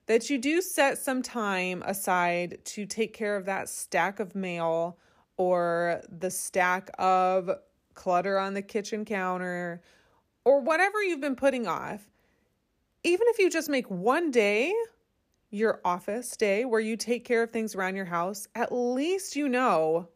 that you do set some time aside to take care of that stack of mail or the stack of clutter on the kitchen counter or whatever you've been putting off. Even if you just make one day your office day where you take care of things around your house, at least you know